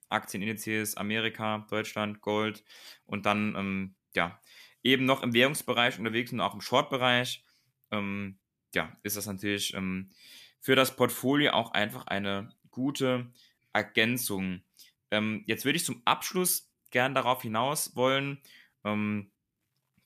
Aktien, Amerika, Deutschland, Gold und dann ähm, ja eben noch im Währungsbereich unterwegs und auch im Shortbereich. Ähm, ja, ist das natürlich ähm, für das Portfolio auch einfach eine gute Ergänzung. Ähm, jetzt würde ich zum Abschluss gern darauf hinaus wollen, ähm,